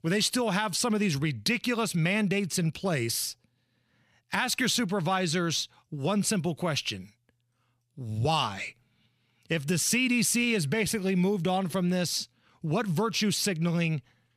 where they still have some of these ridiculous mandates in place, Ask your supervisors one simple question Why? If the CDC has basically moved on from this, what virtue signaling